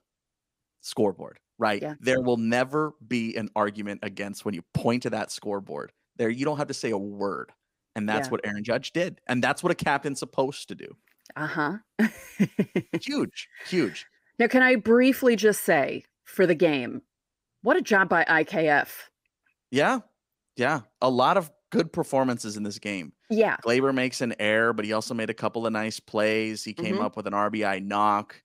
Scoreboard, right? Yeah. There will never be an argument against when you point to that scoreboard. There, you don't have to say a word. And that's yeah. what Aaron Judge did. And that's what a captain's supposed to do. Uh huh. huge, huge. Now can I briefly just say for the game, what a job by IKF. Yeah. Yeah. A lot of good performances in this game. Yeah. Glaber makes an error, but he also made a couple of nice plays. He came mm-hmm. up with an RBI knock.